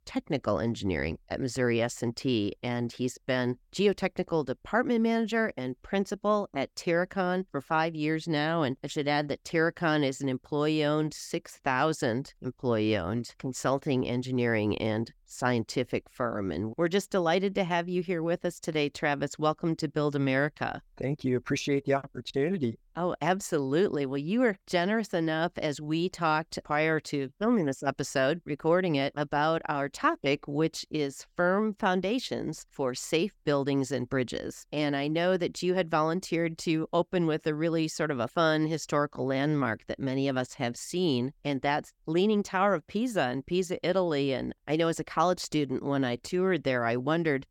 engineering at Missouri ST. And he's been geotechnical department manager and principal at TerraCon for five years now. And I should add that TerraCon. Is an employee owned 6,000 employee owned consulting, engineering, and Scientific firm. And we're just delighted to have you here with us today, Travis. Welcome to Build America. Thank you. Appreciate the opportunity. Oh, absolutely. Well, you were generous enough as we talked prior to filming this episode, recording it, about our topic, which is firm foundations for safe buildings and bridges. And I know that you had volunteered to open with a really sort of a fun historical landmark that many of us have seen. And that's Leaning Tower of Pisa in Pisa, Italy. And I know as a college student, when I toured there, I wondered,